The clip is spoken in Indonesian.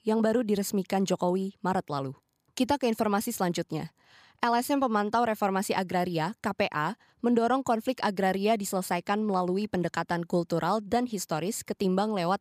yang baru diresmikan Jokowi Maret lalu. Kita ke informasi selanjutnya. LSM pemantau reformasi agraria (KPA) mendorong konflik agraria diselesaikan melalui pendekatan kultural dan historis, ketimbang